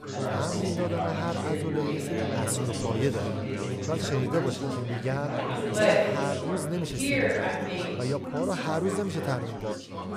تمرین دادن هر عضله یه سری اصل و پایه داره شاید شنیده باشه که میگن مثلا هر روز نمیشه سینه زد و یا پا رو هر روز نمیشه تمرین داد